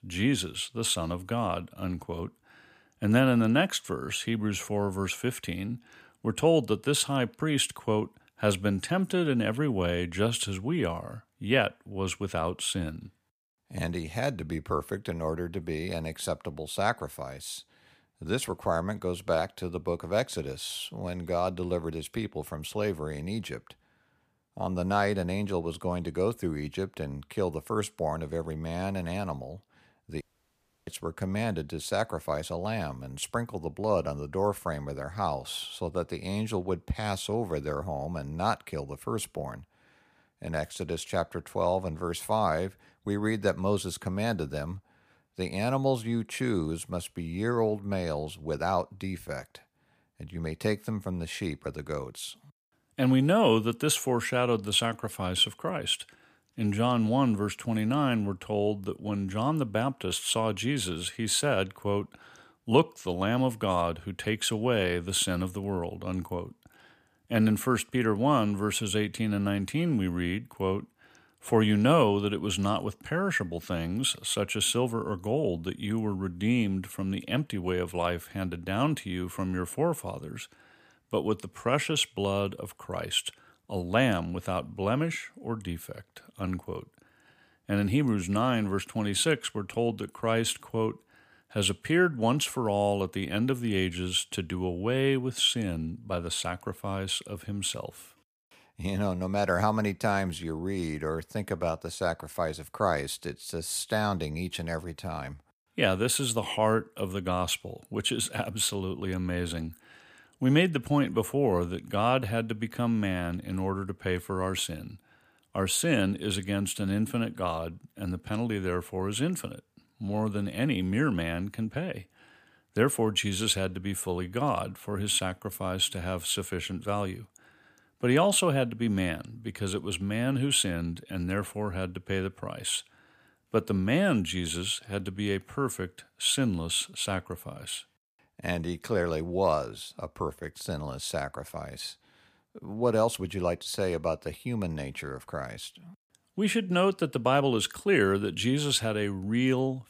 jesus the son of god unquote. and then in the next verse hebrews 4 verse 15 we're told that this high priest quote has been tempted in every way just as we are yet was without sin and he had to be perfect in order to be an acceptable sacrifice this requirement goes back to the book of exodus when god delivered his people from slavery in egypt on the night an angel was going to go through egypt and kill the firstborn of every man and animal the israelites were commanded to sacrifice a lamb and sprinkle the blood on the door frame of their house so that the angel would pass over their home and not kill the firstborn. in exodus chapter twelve and verse five we read that moses commanded them the animals you choose must be year old males without defect and you may take them from the sheep or the goats. And we know that this foreshadowed the sacrifice of Christ. In John 1, verse 29, we're told that when John the Baptist saw Jesus, he said, quote, "Look, the Lamb of God who takes away the sin of the world." Unquote. And in 1 Peter 1, verses 18 and 19, we read, quote, "For you know that it was not with perishable things such as silver or gold that you were redeemed from the empty way of life handed down to you from your forefathers." but with the precious blood of christ a lamb without blemish or defect unquote. and in hebrews nine verse twenty six we're told that christ quote has appeared once for all at the end of the ages to do away with sin by the sacrifice of himself. you know no matter how many times you read or think about the sacrifice of christ it's astounding each and every time yeah this is the heart of the gospel which is absolutely amazing. We made the point before that God had to become man in order to pay for our sin. Our sin is against an infinite God, and the penalty therefore is infinite, more than any mere man can pay. Therefore, Jesus had to be fully God for his sacrifice to have sufficient value. But he also had to be man, because it was man who sinned and therefore had to pay the price. But the man Jesus had to be a perfect, sinless sacrifice. And he clearly was a perfect sinless sacrifice. What else would you like to say about the human nature of Christ? We should note that the Bible is clear that Jesus had a real